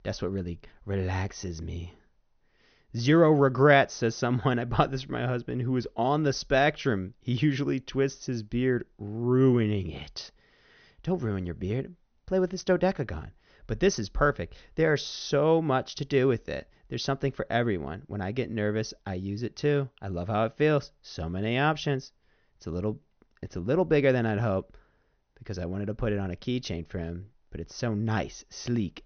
That's what really relaxes me. Zero regrets says someone I bought this for my husband who is on the spectrum he usually twists his beard ruining it don't ruin your beard play with this dodecagon but this is perfect there are so much to do with it there's something for everyone when i get nervous i use it too i love how it feels so many options it's a little it's a little bigger than i'd hope because i wanted to put it on a keychain for him but it's so nice sleek